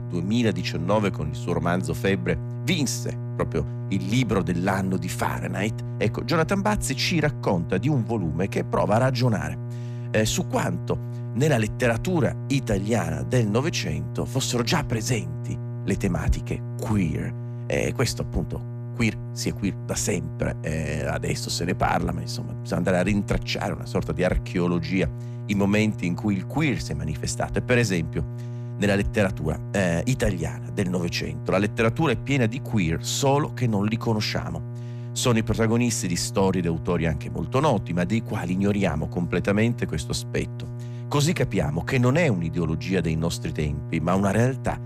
2019 con il suo romanzo Febbre vinse proprio il libro dell'anno di Fahrenheit ecco Jonathan Bazzi ci racconta di un volume che prova a ragionare eh, su quanto nella letteratura italiana del novecento fossero già presenti le tematiche queer e eh, questo appunto queer si è queer da sempre eh, adesso se ne parla ma insomma bisogna andare a rintracciare una sorta di archeologia i momenti in cui il queer si è manifestato e, per esempio nella letteratura eh, italiana del Novecento. La letteratura è piena di queer solo che non li conosciamo. Sono i protagonisti di storie di autori anche molto noti, ma dei quali ignoriamo completamente questo aspetto. Così capiamo che non è un'ideologia dei nostri tempi, ma una realtà